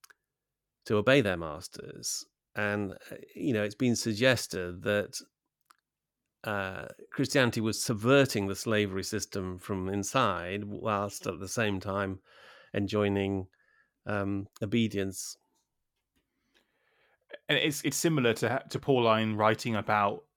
to obey their masters and you know it's been suggested that uh Christianity was subverting the slavery system from inside whilst at the same time enjoining um obedience and it's it's similar to to Pauline writing about